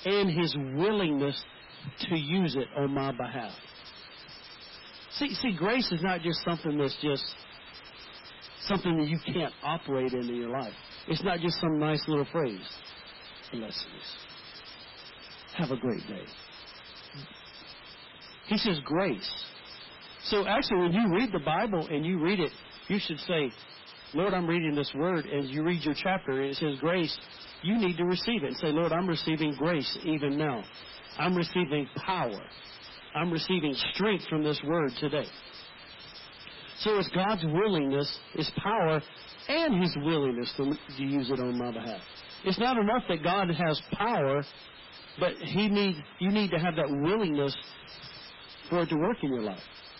and His willingness to use it on my behalf. See, see grace is not just something that's just something that you can't operate in in your life, it's not just some nice little phrase. Blessings. Have a great day. He says grace. So actually, when you read the Bible and you read it, you should say, "Lord, I'm reading this word." And you read your chapter, and it says grace. You need to receive it and say, "Lord, I'm receiving grace even now. I'm receiving power. I'm receiving strength from this word today." So it's God's willingness, His power, and His willingness to, l- to use it on my behalf. It's not enough that God has power, but he needs you need to have that willingness. For it to work in your life.